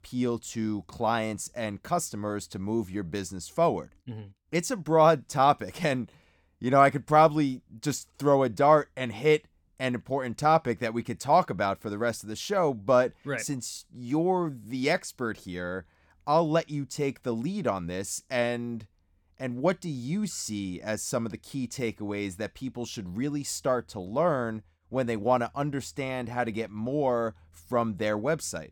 to clients and customers to move your business forward. Mm-hmm. It's a broad topic and you know I could probably just throw a dart and hit an important topic that we could talk about for the rest of the show but right. since you're the expert here I'll let you take the lead on this and and what do you see as some of the key takeaways that people should really start to learn when they want to understand how to get more from their